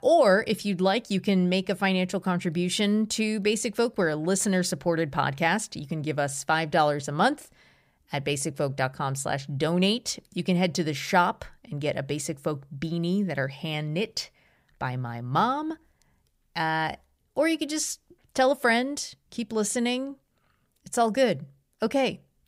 or if you'd like you can make a financial contribution to basic folk we're a listener supported podcast you can give us $5 a month at basicfolk.com slash donate you can head to the shop and get a basic folk beanie that are hand knit by my mom uh, or you could just tell a friend keep listening it's all good okay